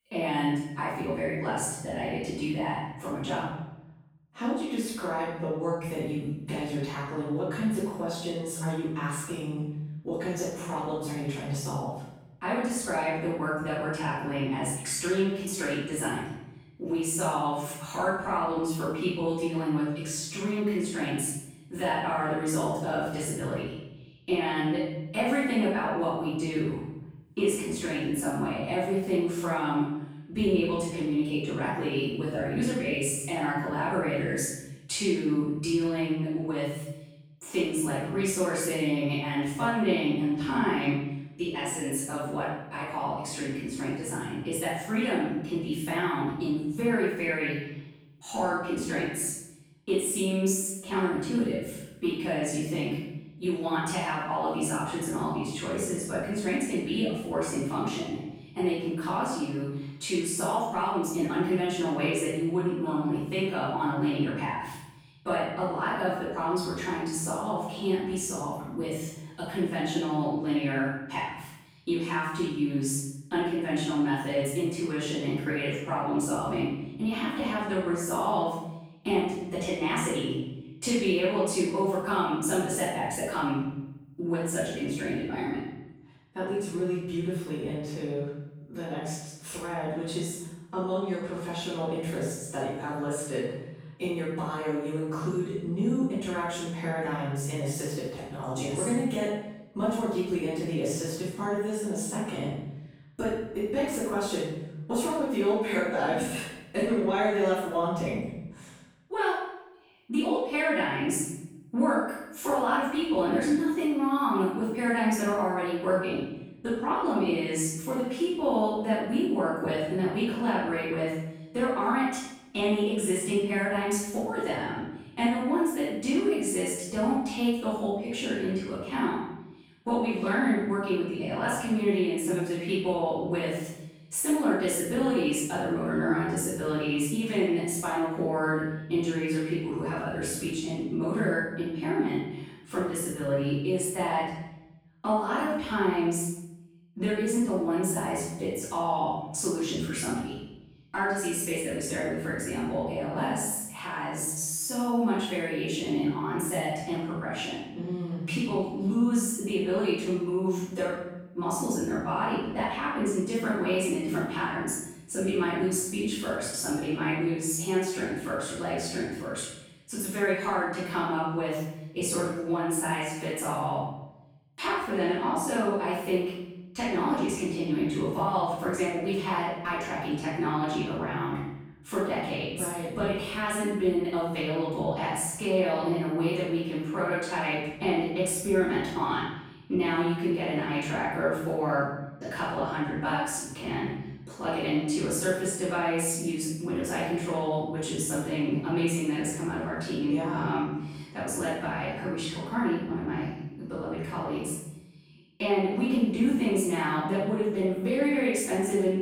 And I feel very blessed that I get to do that for my job. How would you describe the work that you guys are tackling? What kinds of questions are you asking? What kinds of problems are you trying to solve? I would describe the work that we're tackling as extreme constraint design. We solve hard problems for people dealing with extreme constraints that are the result of disability. And everything about what we do is constrained in some way. Everything from being able to communicate directly with our user base and our collaborators to dealing with things like resourcing and funding and time, the essence of what I call extreme constraint design is that freedom can be found in very, very hard constraints. It seems counterintuitive because you think. You want to have all of these options and all of these choices, but constraints can be a forcing function and they can cause you to solve problems in unconventional ways that you wouldn't normally think of on a linear path. But a lot of the problems we're trying to solve can't be solved with a conventional linear path. You have to use unconventional methods, intuition, and creative problem solving, and you have to have the resolve and the tenacity to be able to overcome some of the setbacks that come with such a constrained environment that leads really beautifully into the next thread which is among your professional interests that you have listed in your bio you include new interaction paradigms in assistive technology yes. and we're going to get much more deeply into the assistive part of this in a second but it begs the question what's wrong with the old paradigms and why are they left wanting well the old paradigms work for a lot of people, and there's nothing wrong with paradigms that are already working. The problem is for the people that we work with and that we collaborate with, there aren't any existing paradigms for them. And the ones that do exist don't take the whole picture into account. What we've learned working with the ALS community and some of the people with similar disabilities other motor neuron disabilities even spinal cord injuries or people who have other speech and motor impairment from disability is that a lot of times there isn't a one size fits all solution for somebody our disease space that we started with for example ALS has so much variation in onset and progression mm. people lose the ability to move their Muscles in their body, but that happens in different ways and in different patterns. Somebody might lose speech first. Somebody might lose hand strength first or leg strength first. So it's very hard to come up with a sort of one size fits all path for them. And also, I think technology is continuing to evolve. For example, we've had eye tracking technology around for decades, right. but it hasn't been available at scale and in a way that we can prototype and experiment on. Now, you can get an eye tracker for a couple of hundred bucks. You can plug it into a Surface device, use Windows Eye Control, which is something amazing that has come out of our team yeah. um, that was led by Harish Kilkarni, one of my beloved colleagues. And we can do things now that would have been very, very expensive and